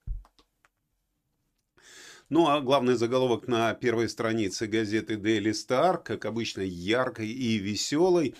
Ну а главный заголовок на первой странице газеты Daily Star, как обычно яркой и веселой,